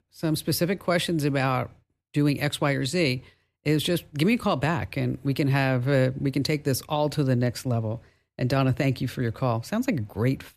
some specific questions about doing x y or z is just give me a call back, and we can have uh, we can take this all to the next level. And Donna, thank you for your call. Sounds like a great